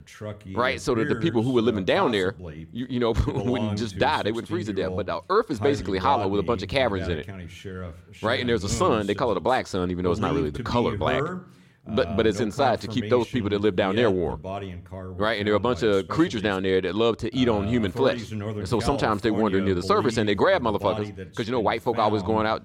Right? So that the people who were living down there, you you know, wouldn't just die. They wouldn't freeze to death. But the earth is basically hollow with a bunch of caverns in it. Right? And there's a sun. They call it a black sun, even though it's not really the color black. But but it's inside to keep those people that live down there warm. Right, and there are a bunch of creatures down there that love to eat on human flesh, and so sometimes they wander near the surface and they grab motherfuckers, cause you know white folk always going out,